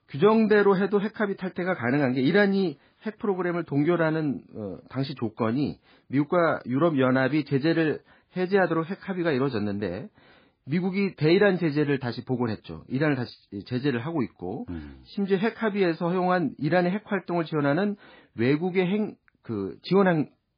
규정대로 해도 핵합의 탈퇴가 가능한 게 이란이 핵 프로그램을 동결하는 당시 조건이 미국과 유럽연합이 제재를 해제하도록 핵합의가 이루어졌는데 미국이 대이란 제재를 다시 복원했죠. 이란을 다시 제재를 하고 있고 심지어 핵합의에서 허용한 이란의 핵 활동을 지원하는 외국의 행, 그 지원